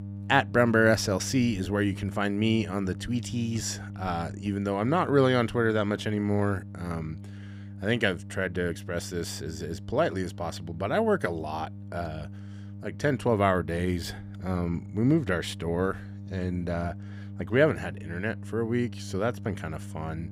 Uh, at brenber slc is where you can find me on the tweeties, uh, even though i'm not really on twitter that much anymore. Um, i think i've tried to express this as, as politely as possible, but i work a lot, uh, like 10, 12 hour days. Um, we moved our store and. Uh, like we haven't had internet for a week, so that's been kind of fun,